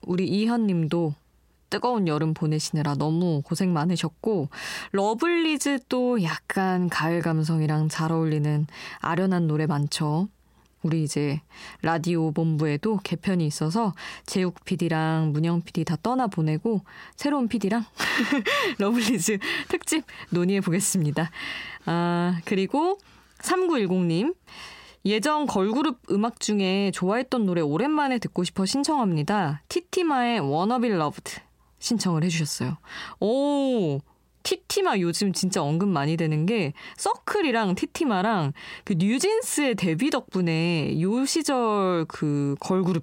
우리 이현님도 뜨거운 여름 보내시느라 너무 고생 많으셨고, 러블리즈 또 약간 가을 감성이랑 잘 어울리는 아련한 노래 많죠. 우리 이제 라디오 본부에도 개편이 있어서 제욱 PD랑 문영 PD 다 떠나 보내고 새로운 PD랑 러블리즈 특집 논의해 보겠습니다. 아, 그리고 3910님. 예전 걸그룹 음악 중에 좋아했던 노래 오랜만에 듣고 싶어 신청합니다. 티티마의 원어빌 러브 신청을 해 주셨어요. 오! 티티마 요즘 진짜 언급 많이 되는 게 서클이랑 티티마랑 그 뉴진스의 데뷔 덕분에 요 시절 그